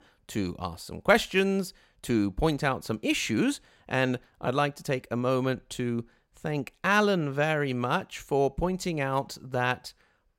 to ask some questions, to point out some issues. And I'd like to take a moment to thank Alan very much for pointing out that